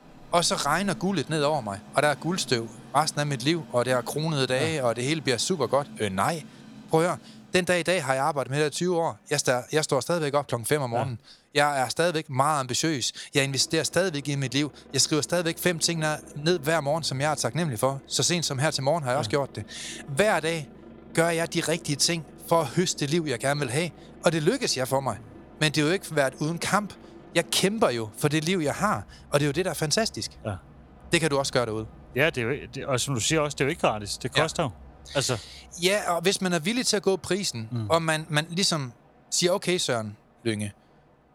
og så regner guldet ned over mig, og der er guldstøv resten af mit liv, og det er kronede dage, ja. og det hele bliver super godt. Øh nej, prøv at høre. Den dag i dag har jeg arbejdet med det i 20 år. Jeg, stager, jeg står stadigvæk op klokken 5 om morgenen. Ja. Jeg er stadigvæk meget ambitiøs. Jeg investerer stadigvæk i mit liv. Jeg skriver stadigvæk fem ting ned, ned hver morgen, som jeg er taknemmelig for. Så sent som her til morgen har jeg ja. også gjort det. Hver dag gør jeg de rigtige ting for at høste det liv, jeg gerne vil have. Og det lykkes jeg for mig. Men det er jo ikke været uden kamp. Jeg kæmper jo for det liv, jeg har, og det er jo det, der er fantastisk. Ja. Det kan du også gøre derude. Ja, det, er jo, det og som du siger også, det er jo ikke gratis. Det koster ja. jo. Altså. Ja, og hvis man er villig til at gå prisen, mm. og man, man ligesom siger, okay Søren lynge,